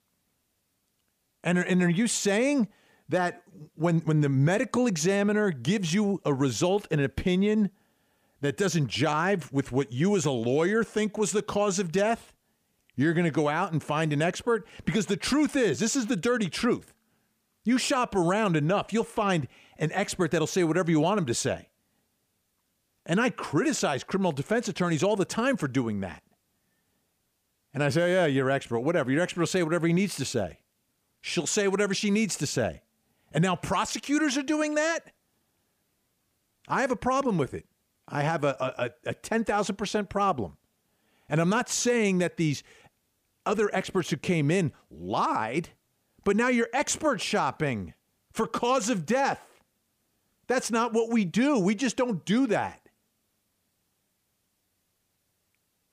And, and are you saying that when, when the medical examiner gives you a result and an opinion? That doesn't jive with what you as a lawyer think was the cause of death. You're going to go out and find an expert, because the truth is, this is the dirty truth. You shop around enough, you'll find an expert that'll say whatever you want him to say. And I criticize criminal defense attorneys all the time for doing that. And I say, oh, "Yeah, you're expert, whatever. your expert will say whatever he needs to say. She'll say whatever she needs to say. And now prosecutors are doing that. I have a problem with it. I have a, a, a 10,000% problem. And I'm not saying that these other experts who came in lied, but now you're expert shopping for cause of death. That's not what we do. We just don't do that.